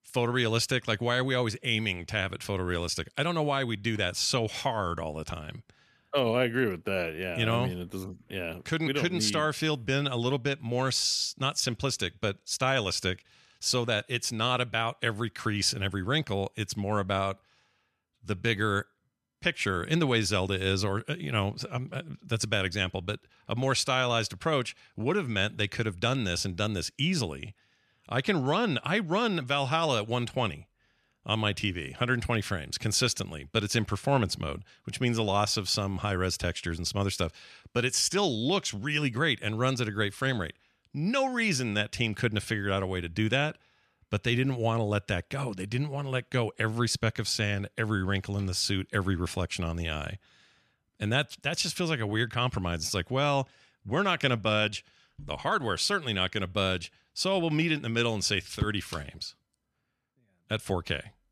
photorealistic? Like, why are we always aiming to have it photorealistic? I don't know why we do that so hard all the time." Oh, I agree with that. Yeah, you know, I mean, it doesn't, Yeah, couldn't couldn't need... Starfield been a little bit more s- not simplistic but stylistic? so that it's not about every crease and every wrinkle it's more about the bigger picture in the way zelda is or you know that's a bad example but a more stylized approach would have meant they could have done this and done this easily i can run i run valhalla at 120 on my tv 120 frames consistently but it's in performance mode which means a loss of some high res textures and some other stuff but it still looks really great and runs at a great frame rate No reason that team couldn't have figured out a way to do that, but they didn't want to let that go. They didn't want to let go every speck of sand, every wrinkle in the suit, every reflection on the eye, and that that just feels like a weird compromise. It's like, well, we're not going to budge. The hardware certainly not going to budge. So we'll meet in the middle and say thirty frames at four K.